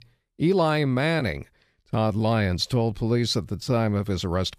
Eli Manning. Todd Lyons told police at the time of his arrest,